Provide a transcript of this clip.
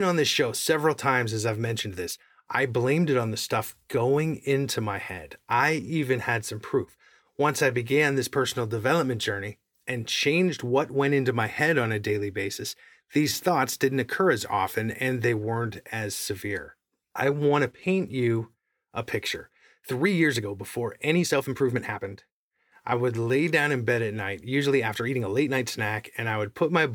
on this show, several times as I've mentioned this, I blamed it on the stuff going into my head. I even had some proof. Once I began this personal development journey and changed what went into my head on a daily basis, these thoughts didn't occur as often and they weren't as severe. I want to paint you a picture. Three years ago, before any self improvement happened, I would lay down in bed at night, usually after eating a late night snack, and I would put my